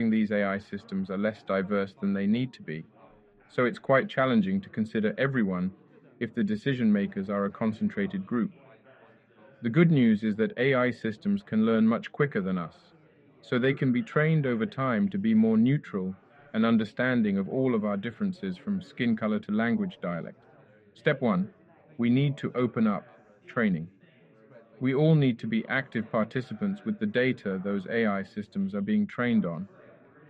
these AI systems are less diverse than they need to be. So, it's quite challenging to consider everyone if the decision makers are a concentrated group. The good news is that AI systems can learn much quicker than us, so they can be trained over time to be more neutral and understanding of all of our differences from skin color to language dialect. Step one we need to open up training. We all need to be active participants with the data those AI systems are being trained on.